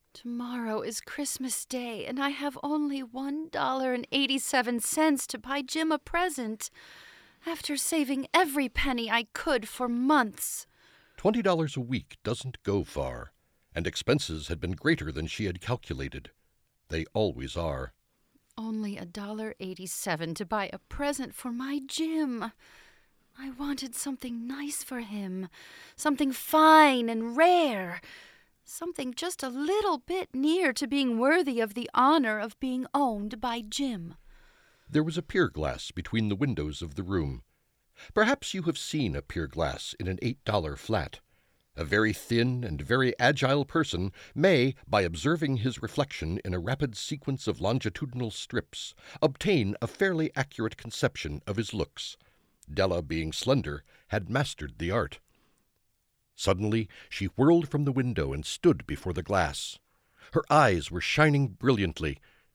Tomorrow is Christmas Day, and I have only one dollar and eighty-seven cents to buy Jim a present. After saving every penny I could for months, twenty dollars a week doesn't go far, and expenses had been greater than she had calculated. They always are. Only a dollar eighty seven to buy a present for my Jim. I wanted something nice for him, something fine and rare, something just a little bit near to being worthy of the honor of being owned by Jim. There was a pier glass between the windows of the room. Perhaps you have seen a pier glass in an eight dollar flat. A very thin and very agile person may, by observing his reflection in a rapid sequence of longitudinal strips, obtain a fairly accurate conception of his looks. Della, being slender, had mastered the art. Suddenly she whirled from the window and stood before the glass. Her eyes were shining brilliantly,